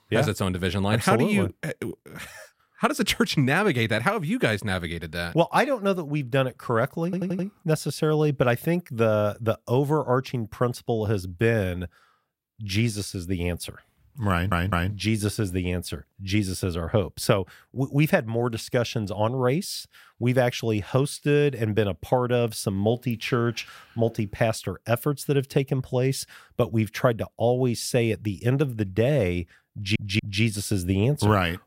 has its own division line. How do you? How does the church navigate that? How have you guys navigated that? Well, I don't know that we've done it correctly necessarily, but I think the the overarching principle has been. Jesus is the answer. Right. Jesus is the answer. Jesus is our hope. So we've had more discussions on race. We've actually hosted and been a part of some multi church, multi pastor efforts that have taken place. But we've tried to always say at the end of the day, Jesus is the answer. Right.